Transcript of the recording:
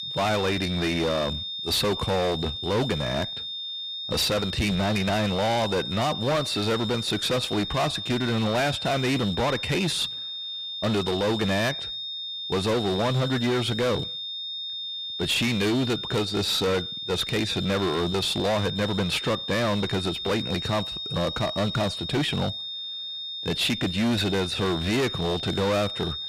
violating the uh, the so called Logan Act, a 1799 law that not once has ever been successfully prosecuted, and the last time they even brought a case under the Logan Act was over 100 years ago but she knew that because this uh, this case had never or this law had never been struck down because it's blatantly conf, uh, unconstitutional that she could use it as her vehicle to go after